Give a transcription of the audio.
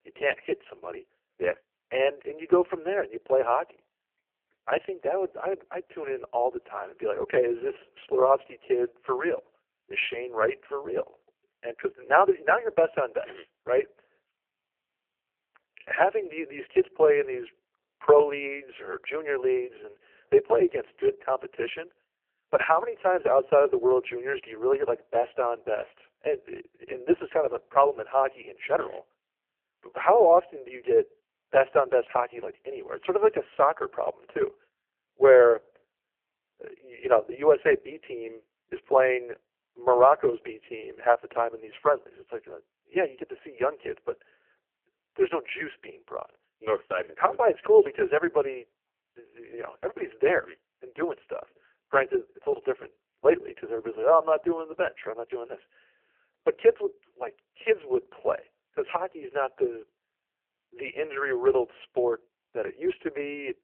you can't hit somebody. Yeah. And and you go from there and you play hockey. I think that would I I'd, I'd tune in all the time and be like, okay, is this Slarovsky kid for real? Is Shane Wright for real? And because now that now you're best on best, mm-hmm. right? having the, these kids play in these pro leagues or junior leads and they play against good competition but how many times outside of the world juniors do you really get like best on best and and this is kind of a problem in hockey in general but how often do you get best on best hockey like anywhere it's sort of like a soccer problem too where you know the usa b team is playing Morocco's b team half the time in these friendlies it's like uh, yeah you get to see young kids but there's no juice being brought. No excitement. Combine's cool because everybody you know, everybody's there mm-hmm. and doing stuff. Granted, it's a little different lately because everybody's like, "Oh, I'm not doing the bench or I'm not doing this." But kids would like kids would play cuz hockey's not the the injury riddled sport that it used to be.